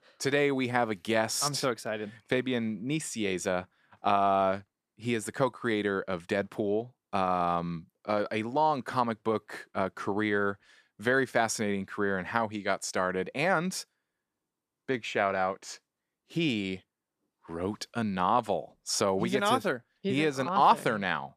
Today, we have a guest. I'm so excited. Fabian Nisieza. Uh, he is the co creator of Deadpool, um, a, a long comic book uh, career, very fascinating career, and how he got started. And big shout out, he wrote a novel. So he's, we get an, to, author. he's he an, an author. He is an author now.